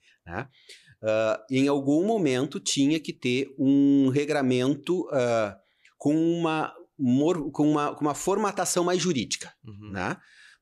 né, uh, em algum momento tinha que ter um regramento uh, com, uma, com, uma, com uma formatação mais jurídica, uhum. né,